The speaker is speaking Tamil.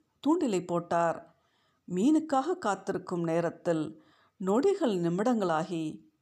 தூண்டிலை போட்டார் மீனுக்காக காத்திருக்கும் நேரத்தில் நொடிகள் நிமிடங்களாகி